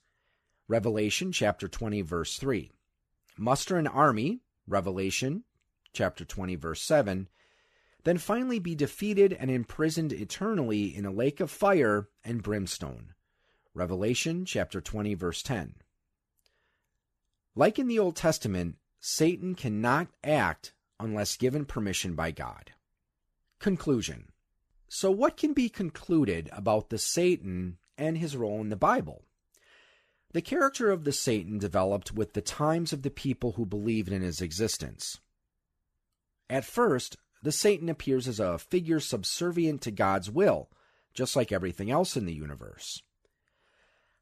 Revelation chapter 20, verse 3. Muster an army, Revelation chapter 20, verse 7, then finally be defeated and imprisoned eternally in a lake of fire and brimstone, Revelation chapter 20, verse 10. Like in the Old Testament, Satan cannot act unless given permission by God. Conclusion So, what can be concluded about the Satan and his role in the Bible? The character of the Satan developed with the times of the people who believed in his existence. At first, the Satan appears as a figure subservient to God's will, just like everything else in the universe.